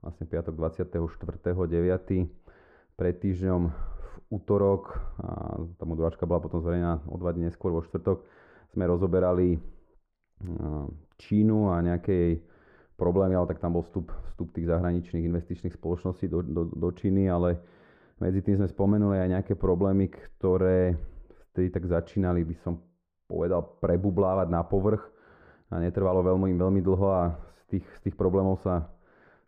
vlastne piatok 24.9. Pred týždňom v útorok a tá Mudrovačka bola potom zverejná o dva dní neskôr vo štvrtok, sme rozoberali Čínu a nejakej problémy, ale tak tam bol vstup, vstup tých zahraničných investičných spoločností do, do, do Číny, ale medzi tým sme spomenuli aj nejaké problémy, ktoré vtedy tak začínali, by som povedal, prebublávať na povrch a netrvalo veľmi, im veľmi dlho a z tých, z tých problémov sa